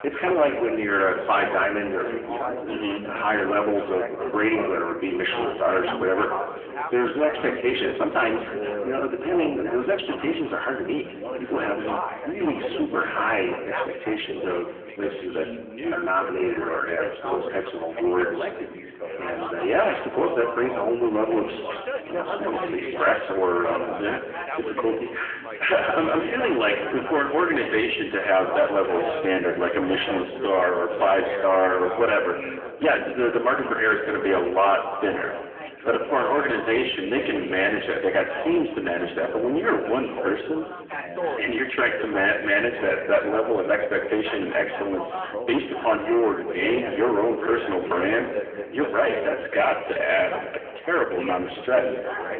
it's kind of like when you're a five diamond or you know, the, mm-hmm. the higher levels of, of ratings whatever be michelin stars or whatever there's an expectation and sometimes you know depending those expectations are hard to meet people have mm-hmm. really super high expectations of places that are nominated or have those types of awards and uh, yeah i suppose that brings a whole new level of i don't know we'll call it, say stress or um, yeah. difficulty I'm feeling like you know, for an organization to have that level of standard, like a Michelin star or five star or whatever, yeah, the the margin for error is going to be a lot thinner. But for an organization, they can manage that. They got teams to manage that. But when you're one person and you're trying to ma- manage that that level of expectation and excellence based upon your name, your own personal brand, you're right. That's got to add a terrible amount of stress.